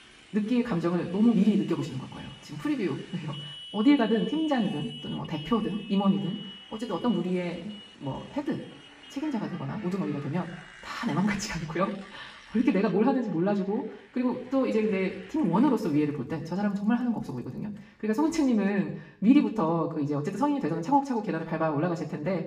느낄 감정을 너무 미리 느껴보시는 걸 거예요. 지금 프리뷰예요. 어딜 가든 팀장이든 또는 뭐 대표든 임원이든 어쨌든 어떤 무리의 뭐 헤드 책임자가 되거나 우두머리가 되면 다내맘 같지가 않고요. 이렇게 내가 뭘 하는지 몰라주고 그리고 또 이제 근데 팀원으로서 위해를 볼땐저 사람은 정말 하는 거 없어 보이거든요. 그러니까 송은채님은 미리부터, 그, 이제, 어쨌든 성인이 돼서는 차곡차곡 계단을 밟아 올라가실 텐데,